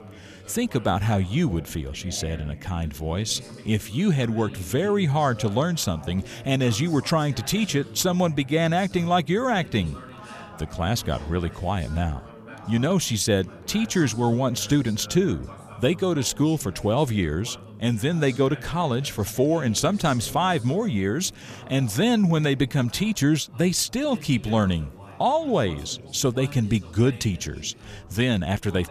Think about how you would feel, she said in a kind voice. If you had worked very hard to learn something and as you were trying to teach it, someone began acting like you're acting. The class got really quiet now. You know, she said, teachers were once students too. They go to school for 12 years and then they go to college for 4 and sometimes 5 more years, and then when they become teachers, they still keep learning. Always, so they can be good teachers. Then, after they've